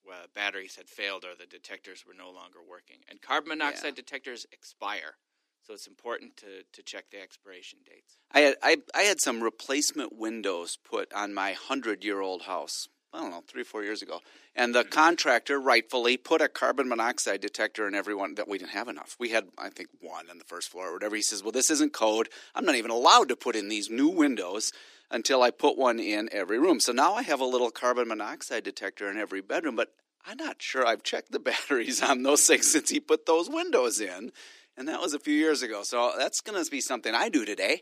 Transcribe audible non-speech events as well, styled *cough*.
uh, batteries had failed, or the detectors were no longer working. And carbon monoxide yeah. detectors expire, so it's important to to check the expiration dates. I had I, I had some replacement windows put on my hundred year old house. I don't know three or four years ago, and the *laughs* contractor rightfully put a carbon monoxide detector in everyone that we didn't have enough. We had I think one on the first floor or whatever. He says, "Well, this isn't code. I'm not even allowed to put in these new windows." Until I put one in every room, so now I have a little carbon monoxide detector in every bedroom. But I'm not sure I've checked the batteries on those things since he put those windows in, and that was a few years ago. So that's going to be something I do today.